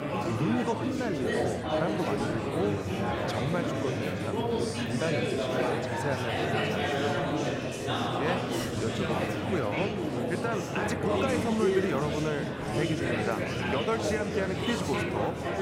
눈도 흩날리고 바람도 많이 불고 정말 춥거든요. 그러니까 옷 단단히 입으시고 자세한 날씨는 잠시 후에 송소진 캐스터님께 여쭤보기로 하고요. 일단 아직 고가의 선물들이 여러분을 대기 중입니다. 8시에 함께하는 퀴즈 고스톱,